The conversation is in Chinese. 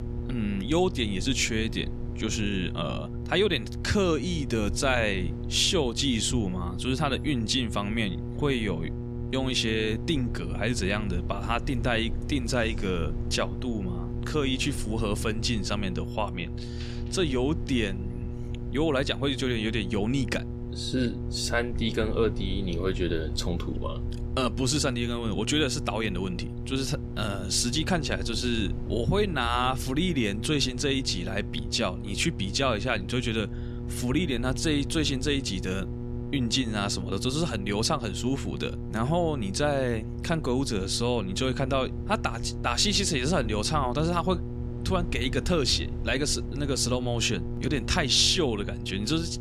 嗯优点也是缺点。就是呃，他有点刻意的在秀技术嘛，就是他的运镜方面会有用一些定格还是怎样的，把它定在一定在一个角度吗？刻意去符合分镜上面的画面，这有点由我来讲会就有点有点油腻感。是三 D 跟二 D，你会觉得冲突吗？呃，不是三 D 跟问我觉得是导演的问题，就是呃，实际看起来就是，我会拿福利连最新这一集来比较，你去比较一下，你就会觉得福利连它这一最新这一集的运镜啊什么的，都是很流畅、很舒服的。然后你在看鬼舞者的时候，你就会看到他打打戏其实也是很流畅哦，但是他会。突然给一个特写，来个是那个 slow motion，有点太秀的感觉。你就是